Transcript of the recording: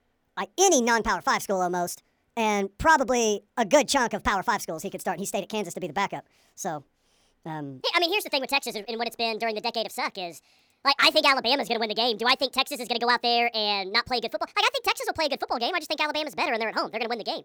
by any non-power five school almost, and probably a good chunk of power five schools he could start. And he stayed at Kansas to be the backup. So, um, I mean, here's the thing with Texas and what it's been during the decade of suck is. Like, I think Alabama's going to win the game. Do I think Texas is going to go out there and not play good football? Like, I think Texas will play a good football game. I just think Alabama's better and they're at home. They're going to win the